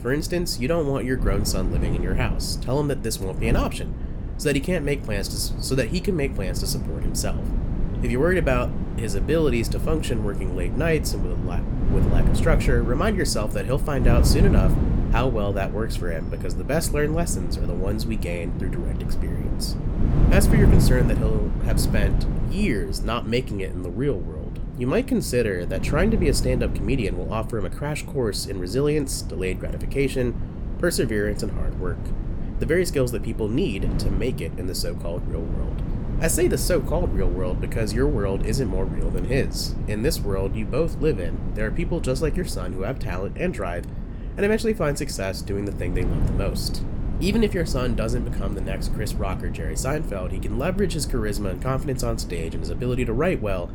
For instance, you don't want your grown son living in your house. Tell him that this won't be an option, so that he can't make plans to so that he can make plans to support himself. If you're worried about his abilities to function, working late nights and with a la- with a lack of structure, remind yourself that he'll find out soon enough how well that works for him. Because the best learned lessons are the ones we gain through direct experience. As for your concern that he'll have spent years not making it in the real world, you might consider that trying to be a stand up comedian will offer him a crash course in resilience, delayed gratification, perseverance, and hard work. The very skills that people need to make it in the so called real world. I say the so called real world because your world isn't more real than his. In this world you both live in, there are people just like your son who have talent and drive and eventually find success doing the thing they love the most. Even if your son doesn't become the next Chris Rock or Jerry Seinfeld, he can leverage his charisma and confidence on stage and his ability to write well